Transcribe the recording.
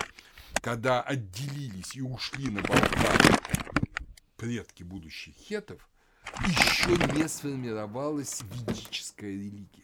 когда отделились и ушли на Балканы предки будущих хетов, еще не сформировалась ведическая